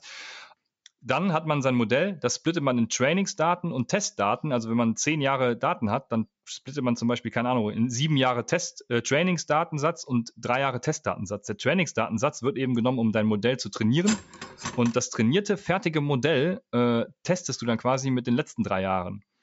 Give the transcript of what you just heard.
Dann hat man sein Modell. Das splittet man in Trainingsdaten und Testdaten. Also wenn man zehn Jahre Daten hat, dann Splittet man zum Beispiel, keine Ahnung, in sieben Jahre Test Trainingsdatensatz und drei Jahre Testdatensatz. Der Trainingsdatensatz wird eben genommen, um dein Modell zu trainieren. Und das trainierte, fertige Modell äh, testest du dann quasi mit den letzten drei Jahren.